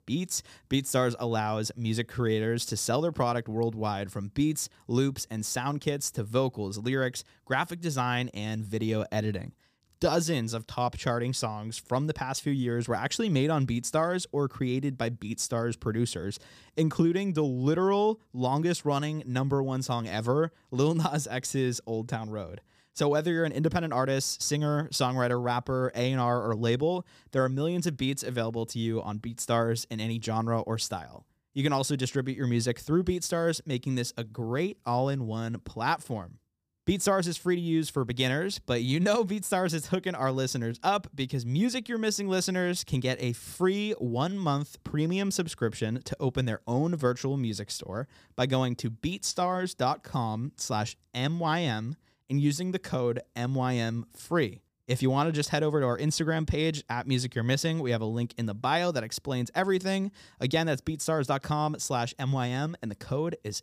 beats. BeatStars allows music creators to sell their product worldwide from beats, loops, and sound kits to vocals, lyrics, graphic design, and video editing. Dozens of top charting songs from the past few years were actually made on BeatStars or created by BeatStars producers, including the literal longest running number one song ever, Lil Nas X's Old Town Road. So whether you're an independent artist, singer, songwriter, rapper, A&R or label, there are millions of beats available to you on BeatStars in any genre or style. You can also distribute your music through BeatStars, making this a great all-in-one platform beatstars is free to use for beginners but you know beatstars is hooking our listeners up because music you're missing listeners can get a free one month premium subscription to open their own virtual music store by going to beatstars.com slash m-y-m and using the code m-y-m free if you want to just head over to our instagram page at music you're missing we have a link in the bio that explains everything again that's beatstars.com slash m-y-m and the code is